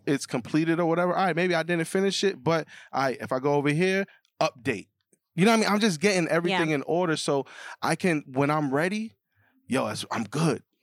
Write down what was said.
it's completed or whatever, all right, maybe I didn't finish it, but i if I go over here, update. You know what I mean? I'm just getting everything yeah. in order so I can when I'm ready, yo, I'm good.